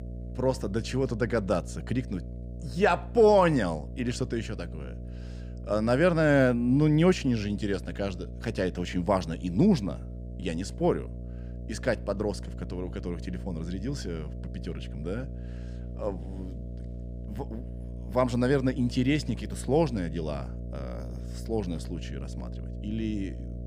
просто до чего-то догадаться, крикнуть «Я понял!» или что-то еще такое. Э, наверное, ну не очень же интересно, каждый, хотя это очень важно и нужно, я не спорю, Искать подростков, у которых телефон разрядился по пятерочкам, да? Вам же, наверное, интереснее какие-то сложные дела, сложные случаи рассматривать? Или